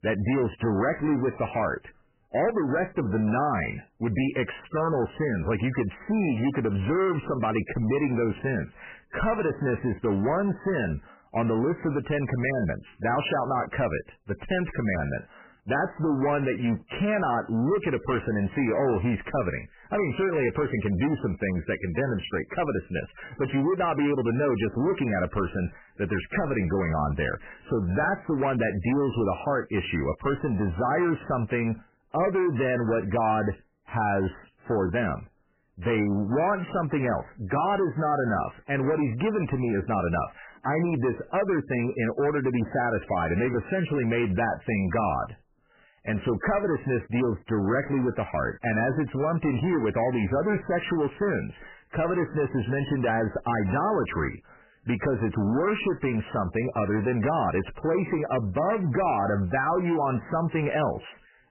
that deals directly with the heart. All the rest of the nine would be external sins. Like you could see, you could observe somebody committing those sins. Covetousness is the one sin on the list of the Ten Commandments. Thou shalt not covet, the 10th commandment. That's the one that you cannot look at a person and see, oh, he's coveting. I mean, certainly a person can do some things that can demonstrate covetousness, but you would not be able to know just looking at a person that there's coveting going on there. So that's the one that deals with a heart issue. A person desires something other than what God has for them, they want something else. God is not enough, and what he's given to me is not enough. I need this other thing in order to be satisfied. And they've essentially made that thing God. And so covetousness deals directly with the heart. And as it's lumped in here with all these other sexual sins, covetousness is mentioned as idolatry because it's worshiping something other than God. It's placing above God a value on something else,